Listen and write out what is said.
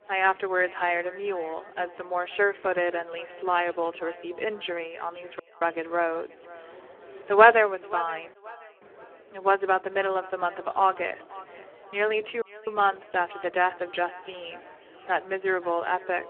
I afterwards hired a mule, as the more sure footed and least liable to receive injury on these rugged roads. The weather was fine. It was about the middle of the month of August. Nearly two months after the death of Justine, that miserable